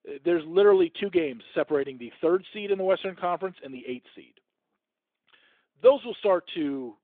there's literally two games separating the third seed in the Western Conference and the eighth seed. Those will start to